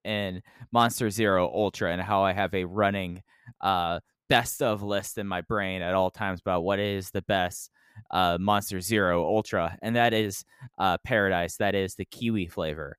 in monster zero ultra and how i have a running uh, best of list in my brain at all times about what is the best uh, monster zero ultra and that is uh, paradise that is the kiwi flavor